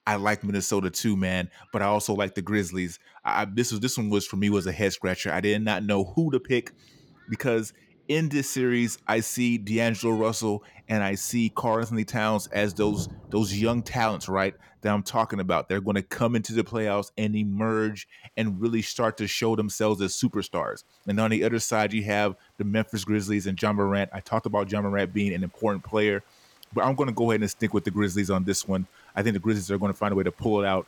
I like Minnesota too, man, but I also like the Grizzlies. I, this was, this one was for me was a head scratcher. I did not know who to pick because in this series, I see D'Angelo Russell and I see Carson Lee Towns as those. Those young talents, right, that I'm talking about, they're going to come into the playoffs and emerge and really start to show themselves as superstars. And on the other side, you have the Memphis Grizzlies and John Morant. I talked about John Morant being an important player, but I'm going to go ahead and stick with the Grizzlies on this one. I think the Grizzlies are going to find a way to pull it out